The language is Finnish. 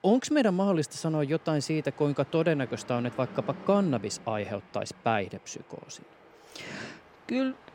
Onko meidän mahdollista sanoa jotain siitä, kuinka todennäköistä on, että vaikkapa kannabis aiheuttaisi päihdepsykoosin?